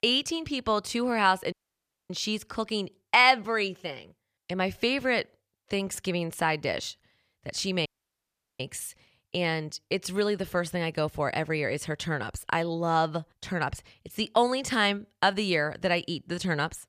18 people to her house and she's cooking everything. And my favorite Thanksgiving side dish that she makes And it's really the first thing I go for every year is her turnips. I love turnips. It's the only time of the year that I eat the turnips